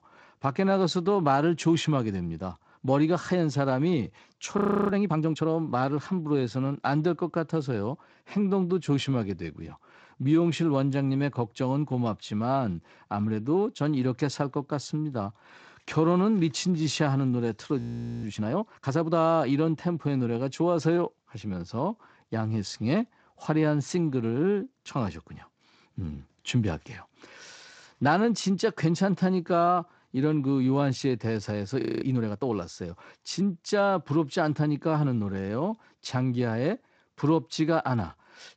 밖에 나가서도 말을 조심하게 됩니다. 머리가 하얀 사람이 초랭이 방정처럼 말을 함부로 해서는 안될것 같아서요. 행동도 조심하게 되고요. 미용실 원장님의 걱정은 고맙지만 아무래도 전 이렇게 살것 같습니다. 결혼은 미친 짓이야 하는 노래 틀어주시나요? 가사보다 이런 템포의 노래가 좋아서요. 하시면서 양혜승의 화려한 싱글을 청하셨군요. 음, 준비할게요. 나는 진짜 괜찮다니까 이런 그 요한 씨의 대사에서 이 노래가 떠올랐어요. 진짜 부럽지 않다니까 하는 노래예요 장기하의 부럽지가 않아.